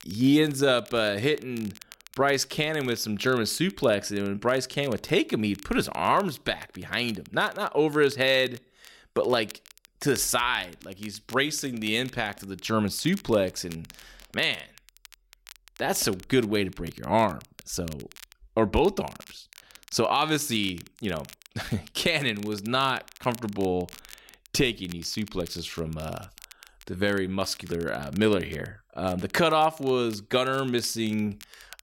he ends up uh, hitting. Bryce Cannon with some German suplex, and when Bryce Cannon would take him, he'd put his arms back behind him, not not over his head, but like to the side, like he's bracing the impact of the German suplex. And man, that's a good way to break your arm, so or both arms. So obviously, you know, Cannon was not comfortable taking these suplexes from uh, the very muscular uh, Miller here. Um, the cutoff was Gunner missing